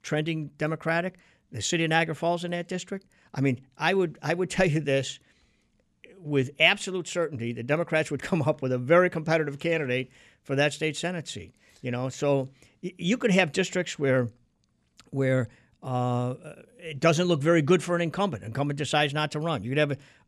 trending Democratic, the city of Niagara Falls in that district. I mean, I would I would tell you this with absolute certainty: the Democrats would come up with a very competitive candidate for that state senate seat. You know, so y- you could have districts where where. Uh, it doesn't look very good for an incumbent. Incumbent decides not to run. You could have a,